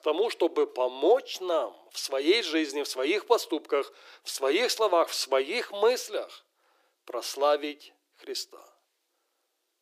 тому, чтобы помочь нам в своей жизни, в своих поступках, в своих словах, в своих мыслях прославить Христа.